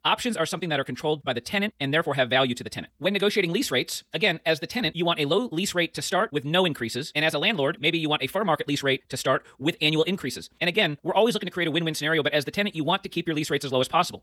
Options are something that are controlled by the tenant and therefore have value to the tenant. When negotiating lease rates, again, as the tenant, you want a low lease rate to start with no increases, and as a landlord, maybe you want a fair market lease rate to start with annual increases. And again, we're always looking to create a win win scenario, but as the tenant, you want to keep your lease rates as low as possible.